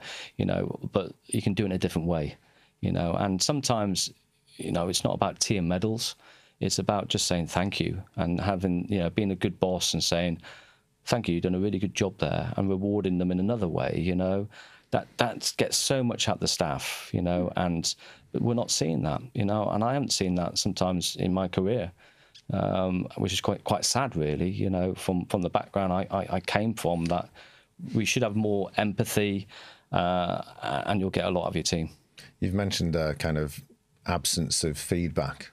you know, but you can do it in a different way, you know. And sometimes, you know, it's not about tearing medals; it's about just saying thank you and having, you know, being a good boss and saying thank you. You've done a really good job there, and rewarding them in another way, you know, that that gets so much out of the staff, you know. And we're not seeing that, you know. And I haven't seen that sometimes in my career. Um, which is quite quite sad really, you know from from the background I, I, I came from that we should have more empathy uh, and you'll get a lot of your team. You've mentioned a uh, kind of absence of feedback